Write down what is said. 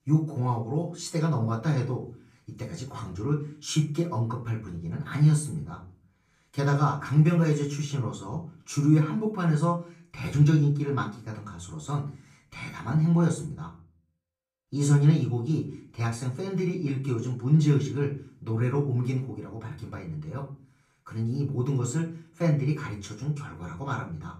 6공화국으로 시대가 넘어갔다 해도 이때까지 광주를 쉽게 언급할 분위기는 아니었습니다. 게다가 강변가요제 출신으로서 주류의 한복판에서 대중적 인기를 만끽하던 가수로선 대담한 행보였습니다. 이선희는 이 곡이 대학생 팬들이 일깨워준 문제의식을 노래로 옮긴 곡이라고 밝힌 바 있는데요. 그는 이 모든 것을 팬들이 가르쳐준 결과라고 말합니다.